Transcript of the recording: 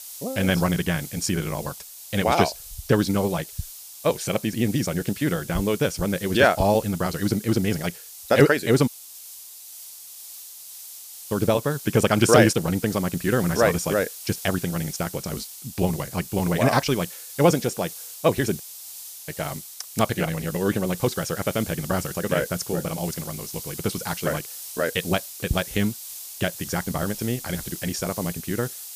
What? and then run it again and see that it all worked and it wow. was just there was no like oh set up these envs on your computer download this run that it was yeah. just all in the browser it was it was amazing like that's it, crazy it was a dinosaur developer because like i'm just right. so used to running things on my computer and when i saw right. this like right. just everything running in stackblitz i was blown away like blown away wow. and it actually like it wasn't just like, oh, here's a demo like, um, not picking yeah. on anyone here, but where we can run like Postgres or ffmpeg in the browser. It's like, okay, right. that's cool, right. but I'm always going to run those locally. But this was actually right. like, right? It let it let him get the exact environment to me. I didn't have to do any setup on my computer,